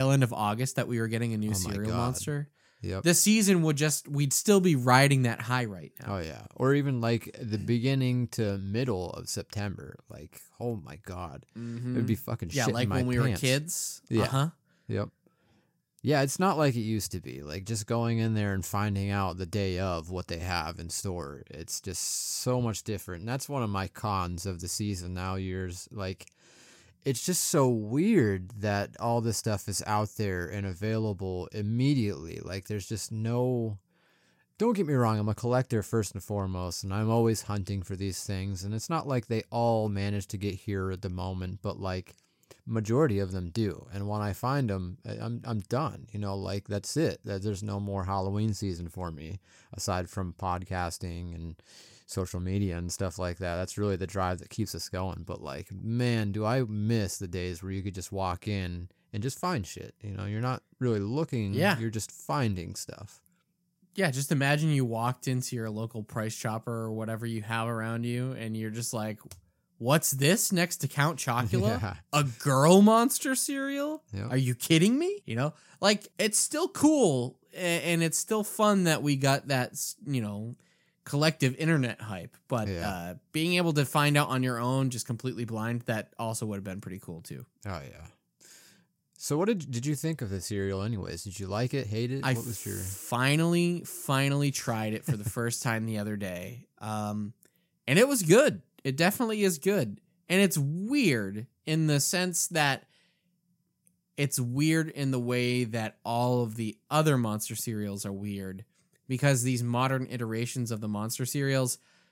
end of august that we were getting a new oh serial my God. monster yeah, the season would just—we'd still be riding that high right now. Oh yeah, or even like the beginning to middle of September, like oh my god, mm-hmm. it'd be fucking yeah, shit. Yeah, like in my when we pants. were kids. Yeah. Uh-huh. Yep. Yeah, it's not like it used to be. Like just going in there and finding out the day of what they have in store—it's just so much different. And that's one of my cons of the season now. Years like. It's just so weird that all this stuff is out there and available immediately. Like there's just no Don't get me wrong, I'm a collector first and foremost and I'm always hunting for these things and it's not like they all managed to get here at the moment, but like majority of them do and when i find them i'm, I'm done you know like that's it that there's no more halloween season for me aside from podcasting and social media and stuff like that that's really the drive that keeps us going but like man do i miss the days where you could just walk in and just find shit you know you're not really looking yeah you're just finding stuff yeah just imagine you walked into your local price chopper or whatever you have around you and you're just like What's this next to Count Chocula? Yeah. A girl monster cereal? Yep. Are you kidding me? You know, like it's still cool and it's still fun that we got that, you know, collective internet hype. But yeah. uh, being able to find out on your own, just completely blind, that also would have been pretty cool too. Oh, yeah. So, what did, did you think of the cereal, anyways? Did you like it, hate it? I what was your- finally, finally tried it for the first time the other day. Um, and it was good. It definitely is good. And it's weird in the sense that it's weird in the way that all of the other monster cereals are weird because these modern iterations of the monster cereals